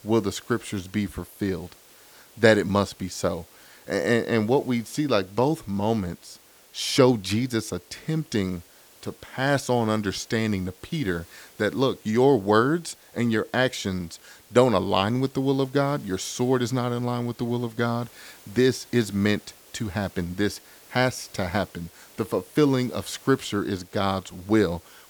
will the scriptures be fulfilled? That it must be so, and and what we see like both moments show Jesus attempting to pass on understanding to Peter that look, your words and your actions don't align with the will of God. Your sword is not in line with the will of God. This is meant to happen. This. happens has to happen the fulfilling of scripture is god's will